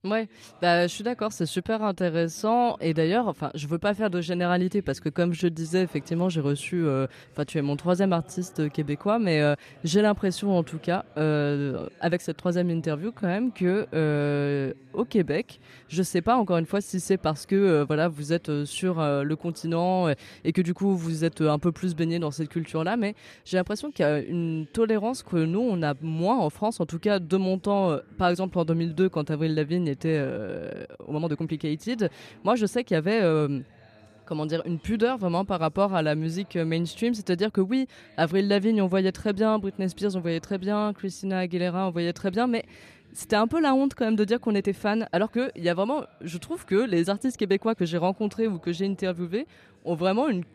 oui, bah, je suis d'accord, c'est super intéressant. Et d'ailleurs, enfin, je ne veux pas faire de généralité parce que comme je disais, effectivement, j'ai reçu, enfin, euh, tu es mon troisième artiste québécois, mais euh, j'ai l'impression en tout cas, euh, avec cette troisième interview quand même, qu'au euh, Québec, je ne sais pas encore une fois si c'est parce que, euh, voilà, vous êtes euh, sur euh, le continent et, et que du coup, vous êtes euh, un peu plus baigné dans cette culture-là, mais j'ai l'impression qu'il y a une tolérance que nous, on a moins en France, en tout cas, de mon temps, euh, par exemple en 2002, quand Avril l'a. Lavigne était euh, au moment de complicated. Moi je sais qu'il y avait euh, comment dire une pudeur vraiment par rapport à la musique euh, mainstream, c'est-à-dire que oui, Avril Lavigne on voyait très bien, Britney Spears on voyait très bien, Christina Aguilera on voyait très bien mais c'était un peu la honte quand même de dire qu'on était fan alors que il y a vraiment je trouve que les artistes québécois que j'ai rencontrés ou que j'ai interviewés ont vraiment une